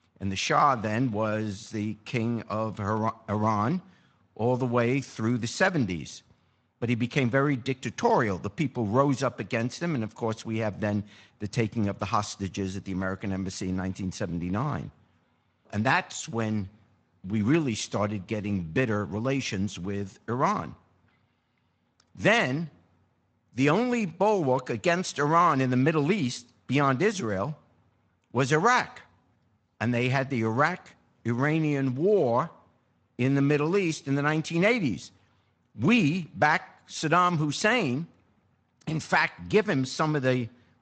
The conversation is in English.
And the Shah then was the king of Har- Iran. All the way through the 70s. But he became very dictatorial. The people rose up against him, and of course, we have then the taking of the hostages at the American Embassy in 1979. And that's when we really started getting bitter relations with Iran. Then, the only bulwark against Iran in the Middle East beyond Israel was Iraq. And they had the Iraq Iranian War. In the Middle East in the 1980s, we back Saddam Hussein, in fact, give him some of the